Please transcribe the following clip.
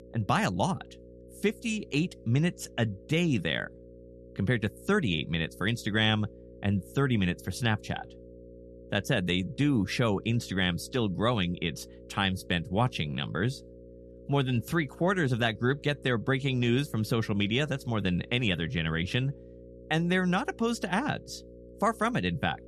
and by a lot 58 minutes a day there, compared to 38 minutes for Instagram and 30 minutes for Snapchat. That said, they do show Instagram still growing its time spent watching numbers. More than three quarters of that group get their breaking news from social media. That's more than any other generation. And they're not opposed to ads. Far from it, in